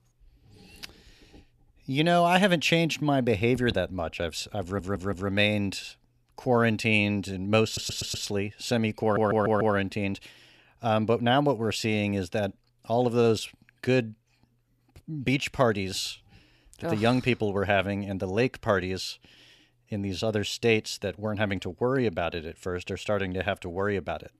you know, i haven't changed my behavior that much. i've, I've remained quarantined and mostly semi-quarantined. Um, but now what we're seeing is that all of those good beach parties that Ugh. the young people were having and the lake parties in these other states that weren't having to worry about it at first are starting to have to worry about it.